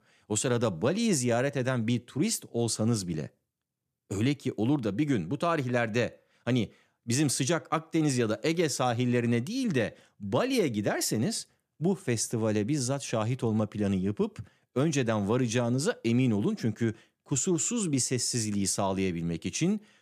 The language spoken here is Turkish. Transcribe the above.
O sırada Bali'ye ziyaret eden bir turist olsanız bile. Öyle ki olur da bir gün bu tarihlerde hani Bizim sıcak Akdeniz ya da Ege sahillerine değil de Bali'ye giderseniz bu festivale bizzat şahit olma planı yapıp önceden varacağınıza emin olun çünkü kusursuz bir sessizliği sağlayabilmek için